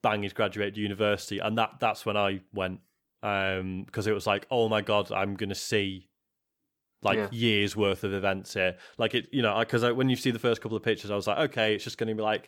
bang, he's graduated university. And that that's when I went because um, it was like, oh, my God, I'm going to see. Like yeah. years worth of events here, like it, you know, because I, I, when you see the first couple of pictures, I was like, okay, it's just going to be like,